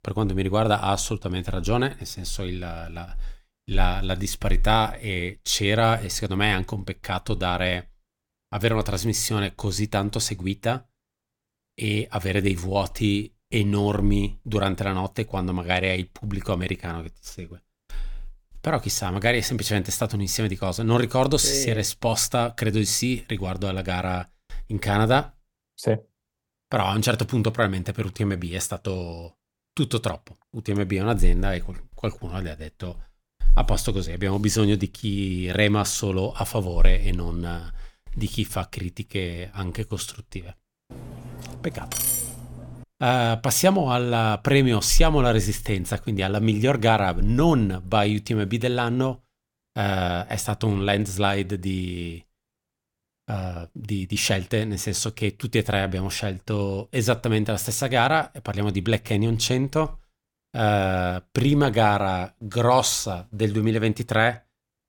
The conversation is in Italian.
per quanto mi riguarda, ha assolutamente ragione. Nel senso, il la, la, la, la disparità e c'era e secondo me è anche un peccato. Dare avere una trasmissione così tanto seguita e avere dei vuoti enormi durante la notte quando magari hai il pubblico americano che ti segue. però chissà, magari è semplicemente stato un insieme di cose. Non ricordo sì. se si è risposta, credo di sì. Riguardo alla gara in Canada, Sì. però a un certo punto, probabilmente per UTMB è stato tutto troppo. UTMB è un'azienda e qualcuno le ha detto. A posto così, abbiamo bisogno di chi rema solo a favore e non di chi fa critiche anche costruttive. Peccato. Uh, passiamo al premio Siamo la resistenza, quindi alla miglior gara non by Ultimate B dell'anno: uh, è stato un landslide di, uh, di, di scelte, nel senso che tutti e tre abbiamo scelto esattamente la stessa gara. E parliamo di Black Canyon 100. Uh, prima gara grossa del 2023